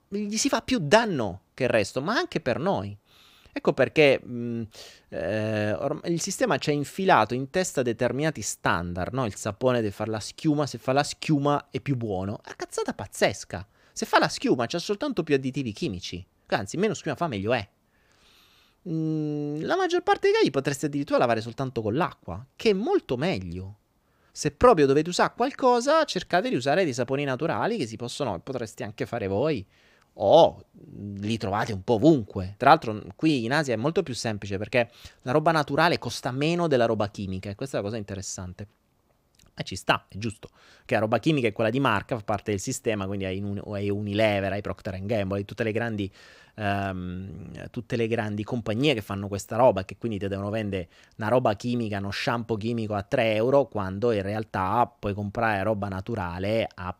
gli si fa più danno che il resto ma anche per noi ecco perché mh, eh, orm- il sistema ci ha infilato in testa determinati standard, no? il sapone deve fare la schiuma, se fa la schiuma è più buono, è una cazzata pazzesca se fa la schiuma, c'ha soltanto più additivi chimici. Anzi, meno schiuma fa, meglio è. Mm, la maggior parte dei casi, potreste addirittura lavare soltanto con l'acqua, che è molto meglio. Se proprio dovete usare qualcosa, cercate di usare dei saponi naturali che si possono potreste anche fare voi. O li trovate un po' ovunque. Tra l'altro, qui in Asia è molto più semplice perché la roba naturale costa meno della roba chimica e questa è la cosa interessante. Eh, ci sta, è giusto, che la roba chimica è quella di marca, fa parte del sistema quindi hai Unilever, hai Procter Gamble hai tutte le grandi um, tutte le grandi compagnie che fanno questa roba, che quindi ti devono vendere una roba chimica, uno shampoo chimico a 3 euro quando in realtà puoi comprare roba naturale a